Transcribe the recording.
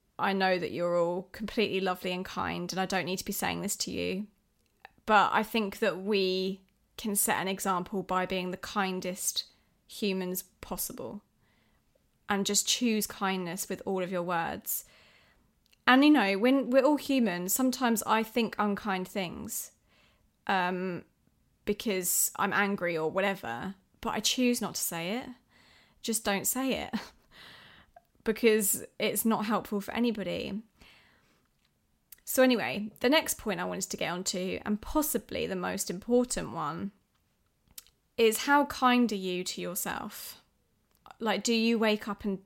I know that you're all completely lovely and kind, and I don't need to be saying this to you. But I think that we can set an example by being the kindest humans possible. And just choose kindness with all of your words. And you know, when we're all human, sometimes I think unkind things um, because I'm angry or whatever, but I choose not to say it. Just don't say it because it's not helpful for anybody. So, anyway, the next point I wanted to get onto, and possibly the most important one, is how kind are you to yourself? like do you wake up and